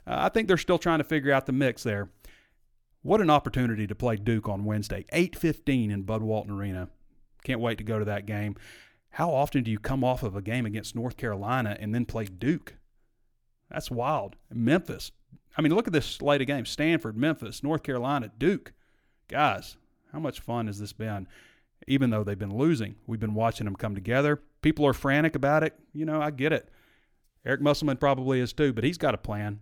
Uh, I think they're still trying to figure out the mix there. What an opportunity to play Duke on Wednesday, eight fifteen in Bud Walton Arena. Can't wait to go to that game. How often do you come off of a game against North Carolina and then play Duke? That's wild. Memphis. I mean, look at this slate of games: Stanford, Memphis, North Carolina, Duke. Guys, how much fun has this been? Even though they've been losing, we've been watching them come together. People are frantic about it. You know, I get it. Eric Musselman probably is too, but he's got a plan.